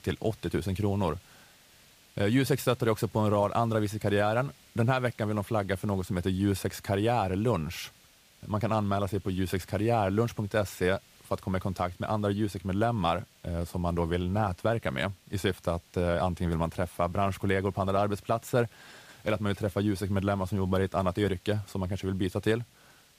till 80 000 kronor. Jusex stöttar dig också på en rad andra vis i karriären. Den här veckan vill de flagga för något som heter karriär karriärlunch. Man kan anmäla sig på jusekskarriärlunch.se för att komma i kontakt med andra ljusekmedlemmar eh, som man då vill nätverka med i syfte att eh, antingen vill man träffa branschkollegor på andra arbetsplatser eller att man vill träffa jusek som jobbar i ett annat yrke som man kanske vill byta till.